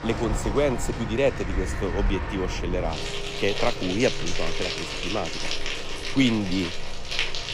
le conseguenze più dirette di questo obiettivo scellerato, che è tra cui appunto anche la crisi climatica. Quindi